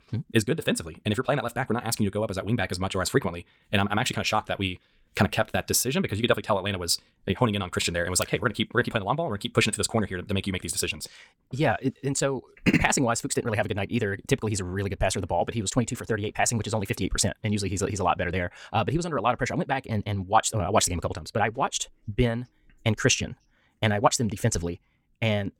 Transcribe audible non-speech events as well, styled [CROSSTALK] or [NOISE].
is good defensively. And if you're playing that left back, we're not asking you to go up as that wing back as much or as frequently. And I'm I'm actually kind of shocked that we kind of kept that decision because you could definitely tell Atlanta was hey, honing in on Christian there and was like, "Hey, we're gonna keep we're gonna keep playing the long ball. And we're gonna keep pushing it to this corner here to, to make you make these decisions." Yeah, it, and so. [CLEARS THROAT] passing-wise, Fuchs didn't really have a good night either. Typically, he's a really good passer of the ball, but he was 22 for 38 passing, which is only 58%, and usually he's a, he's a lot better there. Uh, but he was under a lot of pressure. I went back and, and watched, uh, I watched the game a couple times, but I watched Ben and Christian, and I watched them defensively, and